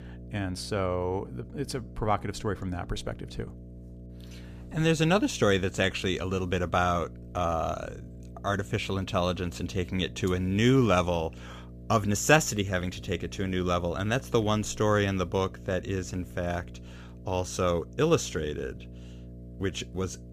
And so it's a provocative story from that perspective, too. And there's another story that's actually a little bit about uh, artificial intelligence and taking it to a new level, of necessity, having to take it to a new level. And that's the one story in the book that is, in fact, also illustrated, which was